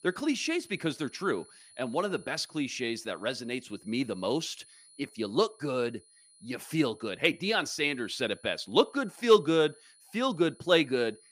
they're clichés because they're true. And one of the best cliches that resonates with me the most, if you look good, you feel good. Hey, Deion Sanders said it best: look good, feel good, feel good, play good.